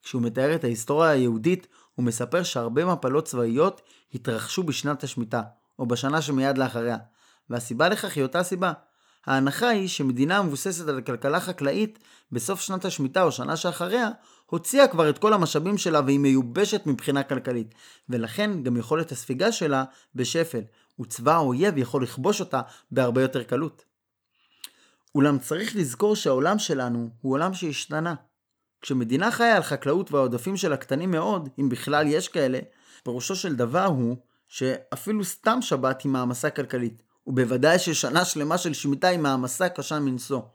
כשהוא מתאר את ההיסטוריה היהודית, הוא מספר שהרבה מפלות צבאיות התרחשו בשנת השמיטה, או בשנה שמיד לאחריה, והסיבה לכך היא אותה סיבה. ההנחה היא שמדינה המבוססת על כלכלה חקלאית, בסוף שנת השמיטה או שנה שאחריה, הוציאה כבר את כל המשאבים שלה והיא מיובשת מבחינה כלכלית, ולכן גם יכולת הספיגה שלה בשפל, וצבא האויב יכול לכבוש אותה בהרבה יותר קלות. אולם צריך לזכור שהעולם שלנו הוא עולם שהשתנה. כשמדינה חיה על חקלאות והעודפים שלה קטנים מאוד, אם בכלל יש כאלה, פירושו של דבר הוא שאפילו סתם שבת היא מעמסה כלכלית, ובוודאי ששנה שלמה של שמיטה היא מעמסה קשה מנשוא.